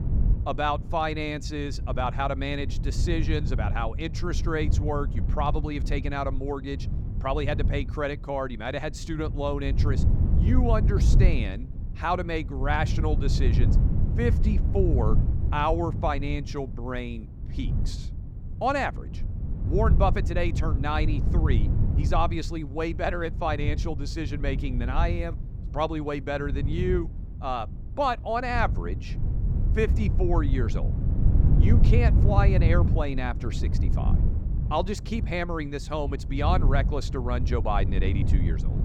about finances about how to manage decisions about how interest rates work you probably have taken out a mortgage probably had to pay credit card you might have had student loan interest you understand how to make rational decisions 54 our financial brain peaks on average warren buffett today turned 93 he's obviously way better at financial decision making than i am he's probably way better than you uh, but on average 54 years old. You can't fly an airplane after 65. I'll just keep hammering this home. It's beyond reckless to run Joe Biden at 82 years old.